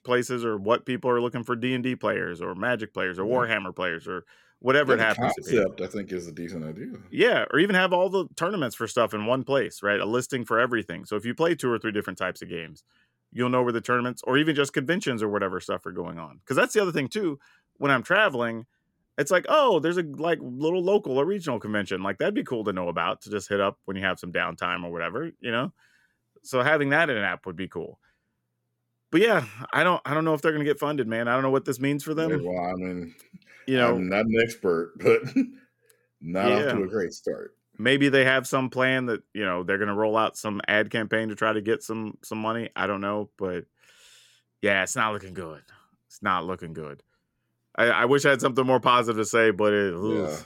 places or what people are looking for d&d players or magic players or warhammer mm-hmm. players or whatever yeah, concept, it happens to be i think is a decent idea yeah or even have all the tournaments for stuff in one place right a listing for everything so if you play two or three different types of games you'll know where the tournaments or even just conventions or whatever stuff are going on because that's the other thing too when i'm traveling it's like oh there's a like little local or regional convention like that'd be cool to know about to just hit up when you have some downtime or whatever you know so having that in an app would be cool but yeah, I don't, I don't know if they're going to get funded, man. I don't know what this means for them. Well, I mean, you know, I'm not an expert, but not yeah. up to a great start. Maybe they have some plan that you know they're going to roll out some ad campaign to try to get some some money. I don't know, but yeah, it's not looking good. It's not looking good. I I wish I had something more positive to say, but it, yeah. ugh,